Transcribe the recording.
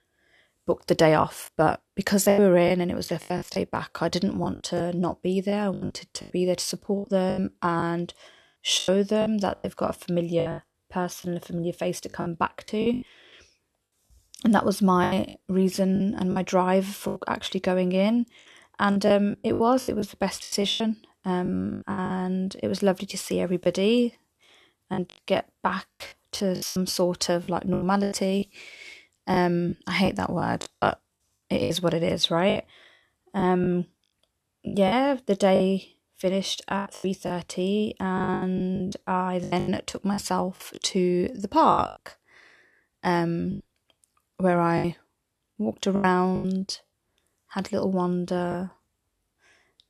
booked the day off, but because they were in and it was their first day back, I didn't want to not be there. I wanted to be there to support them and show them that they've got a familiar person and a familiar face to come back to. And that was my reason and my drive for actually going in. And um, it was, it was the best decision. Um, and it was lovely to see everybody and to get back to some sort of like normality. Um, I hate that word, but it is what it is, right? Um Yeah, the day finished at three thirty and I then took myself to the park. Um where I walked around, had a little wander,